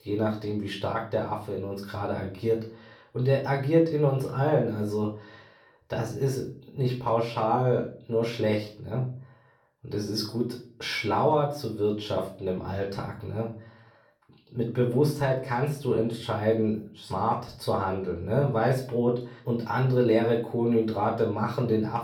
je nachdem, wie stark der Affe in uns gerade agiert. Und er agiert in uns allen. Also, das ist nicht pauschal nur schlecht, ne? Und es ist gut, schlauer zu wirtschaften im Alltag, ne? Mit Bewusstheit kannst du entscheiden, smart zu handeln. Ne? Weißbrot und andere leere Kohlenhydrate machen den